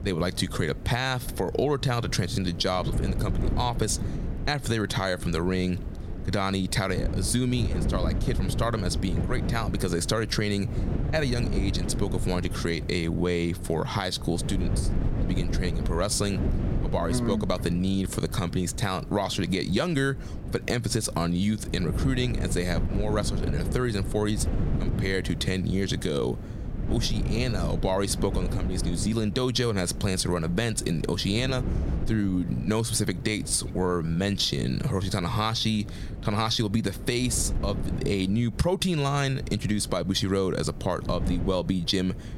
they would like to create a path for older talent to transition to jobs within the company office after they retire from the ring. Kadani touted Azumi and Starlight Kid from Stardom as being great talent because they started training at a young age and spoke of wanting to create a way for high school students to begin training in pro wrestling. Obari mm-hmm. spoke about the need for the company's talent roster to get younger. But emphasis on youth in recruiting as they have more wrestlers in their 30s and 40s compared to 10 years ago. Oceana Obari spoke on the company's New Zealand dojo and has plans to run events in Oceana through no specific dates were mentioned. Hiroshi Tanahashi Tanahashi will be the face of a new protein line introduced by Bushi Road as a part of the WellBe Gym